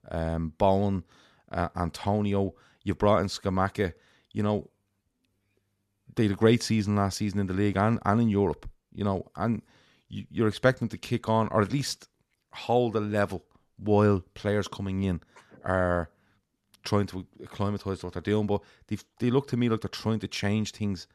um Bowen, uh, Antonio. You've brought in Scamacca. You know they had a great season last season in the league and, and in Europe. You know and you, you're expecting to kick on or at least hold the level while players coming in are trying to acclimatize what they're doing. But they look to me like they're trying to change things